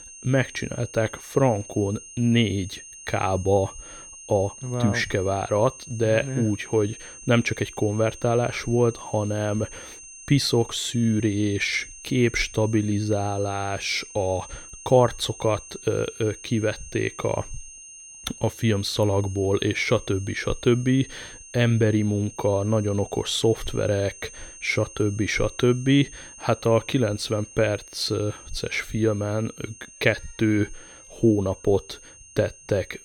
megcsinálták Frankon 4K-ba a wow. tüskevárat, de yeah. úgy, hogy nem csak egy konvertálás volt, hanem piszokszűrés, képstabilizálás, a karcokat kivették a a film szalagból, és satöbbi, satöbbi, emberi munka, nagyon okos szoftverek, satöbbi, satöbbi. Hát a 90 perces filmen kettő hónapot tettek